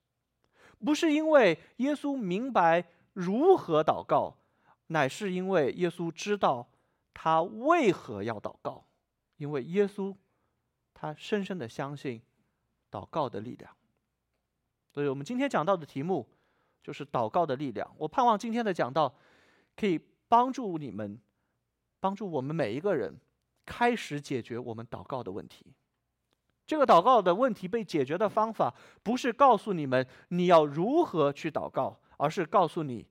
。不是因为耶稣明白如何祷告，乃是因为耶稣知道他为何要祷告。因为耶稣。他深深的相信祷告的力量，所以我们今天讲到的题目就是祷告的力量。我盼望今天的讲道可以帮助你们，帮助我们每一个人开始解决我们祷告的问题。这个祷告的问题被解决的方法，不是告诉你们你要如何去祷告，而是告诉你